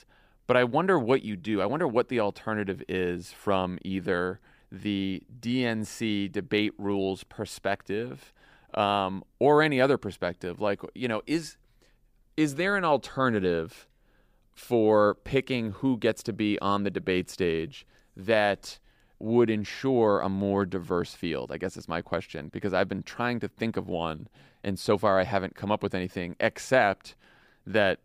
But i wonder what you do. I wonder what the alternative is from either the DNC debate rules perspective um, or any other perspective. Like, you know, is is there an alternative for picking who gets to be on the debate stage that would ensure a more diverse field? I guess is my question. Because I've been trying to think of one and so far I haven't come up with anything except that,